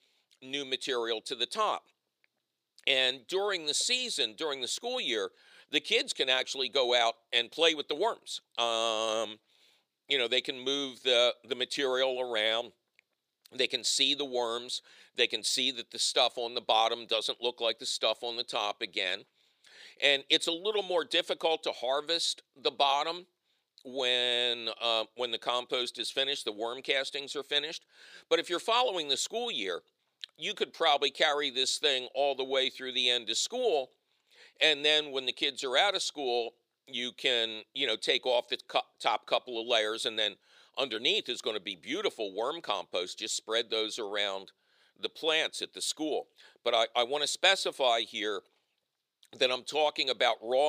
new material to the top and during the season, during the school year, the kids can actually go out and play with the worms. Um, you know, they can move the, the material around. They can see the worms. They can see that the stuff on the bottom doesn't look like the stuff on the top again. And it's a little more difficult to harvest the bottom when, uh, when the compost is finished, the worm castings are finished. But if you're following the school year, you could probably carry this thing all the way through the end of school and then when the kids are out of school you can you know take off the cu- top couple of layers and then underneath is going to be beautiful worm compost just spread those around the plants at the school but i, I want to specify here that i'm talking about raw